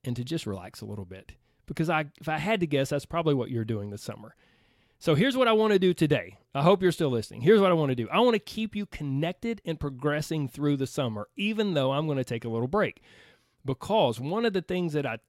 and to just relax a little bit. Because I, if I had to guess, that's probably what you're doing this summer. So here's what I want to do today. I hope you're still listening. Here's what I want to do I want to keep you connected and progressing through the summer, even though I'm going to take a little break. Because one of the things that I